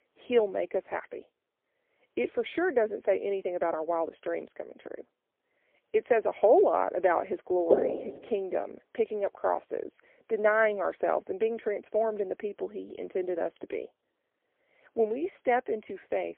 he'll make us happy. It for sure doesn't say anything about our wildest dreams coming true. It says a whole lot about His glory, His kingdom, picking up crosses, denying ourselves, and being transformed in the people He intended us to be. When we step into